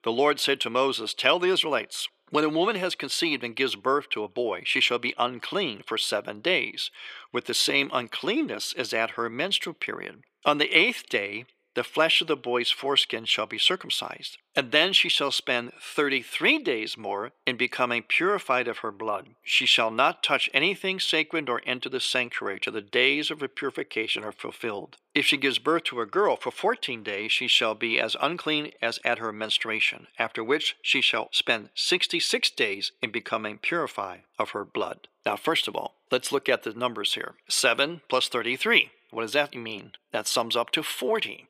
The Lord said to Moses, Tell the Israelites, when a woman has conceived and gives birth to a boy, she shall be unclean for seven days, with the same uncleanness as at her menstrual period. On the eighth day, the flesh of the boy's foreskin shall be circumcised, and then she shall spend thirty-three days more in becoming purified of her blood. She shall not touch anything sacred or enter the sanctuary till the days of her purification are fulfilled. If she gives birth to a girl, for fourteen days she shall be as unclean as at her menstruation. After which she shall spend sixty-six days in becoming purified of her blood. Now, first of all, let's look at the numbers here: seven plus thirty-three what does that mean that sums up to 40